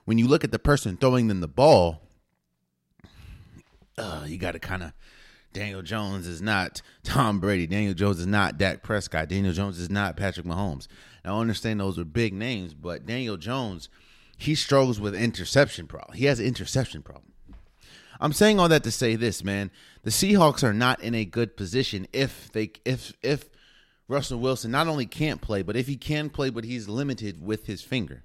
when you look at the person throwing them the ball uh you got to kind of Daniel Jones is not Tom Brady. Daniel Jones is not Dak Prescott. Daniel Jones is not Patrick Mahomes. Now, I understand those are big names, but Daniel Jones he struggles with interception problem. He has an interception problem. I'm saying all that to say this, man. The Seahawks are not in a good position if they if if Russell Wilson not only can't play, but if he can play but he's limited with his finger